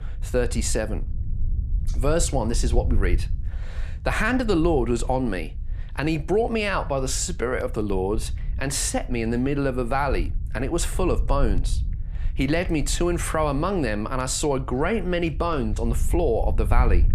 Verse 1, this is what we read The hand of the Lord was on me, and he brought me out by the Spirit of the Lord, and set me in the middle of a valley, and it was full of bones. He led me to and fro among them, and I saw a great many bones on the floor of the valley,